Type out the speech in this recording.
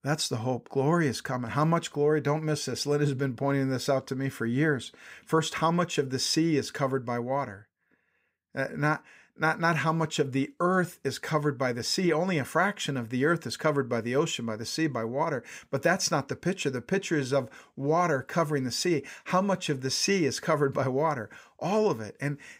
That's the hope. Glory is coming. How much glory? Don't miss this. Linda's been pointing this out to me for years. First, how much of the sea is covered by water? Uh, not, not not how much of the earth is covered by the sea. Only a fraction of the earth is covered by the ocean, by the sea, by water. But that's not the picture. The picture is of water covering the sea. How much of the sea is covered by water? All of it. And